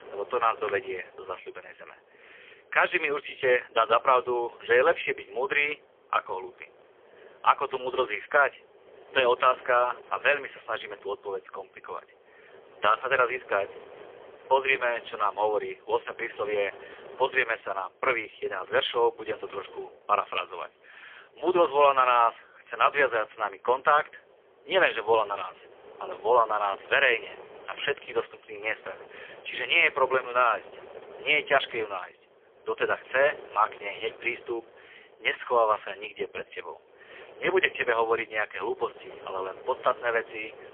lebo to nás dovedie do zasľubenej zeme. Každý mi určite dá za pravdu, že je lepšie byť múdry ako hlúpy. Ako tú múdrosť získať? To je otázka a veľmi sa snažíme tú odpoveď skomplikovať. Dá sa teraz získať? Pozrieme, čo nám hovorí v 8. príslovie. Pozrieme sa na prvých 11 veršov, budem to trošku parafrázovať. Múdrosť volá na nás, chce nadviazať s nami kontakt. Nie len, že volá na nás, ale volá na nás verejne, na všetkých dostupných miestach. Čiže nie je problém ju nájsť, nie je ťažké ju nájsť. Kto teda chce, má k nej hneď prístup, neschováva sa nikde pred tebou. Nebude k tebe hovoriť nejaké hlúposti, ale len podstatné veci